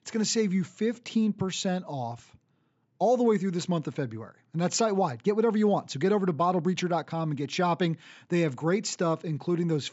It's going to save you 15% off all the way through this month of February. And that's site wide. Get whatever you want. So get over to bottlebreacher.com and get shopping. They have great stuff, including those